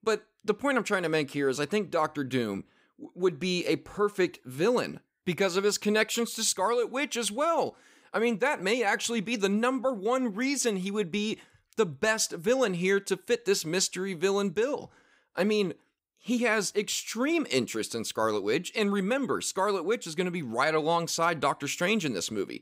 but the point i'm trying to make here is i think dr doom w- would be a perfect villain because of his connections to scarlet witch as well I mean that may actually be the number 1 reason he would be the best villain here to fit this mystery villain bill. I mean, he has extreme interest in Scarlet Witch and remember Scarlet Witch is going to be right alongside Doctor Strange in this movie.